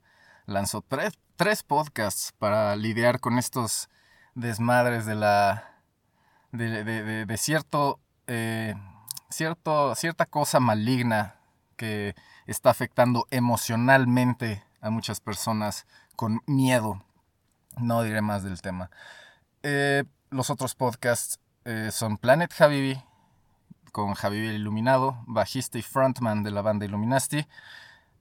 lanzó 3 tre- podcasts para lidiar con estos desmadres de la. de, de, de, de cierto, eh, cierto. cierta cosa maligna que está afectando emocionalmente a muchas personas. Con miedo. No diré más del tema. Eh, los otros podcasts eh, son Planet javi, con Javier Iluminado, bajista y frontman de la banda Illuminati,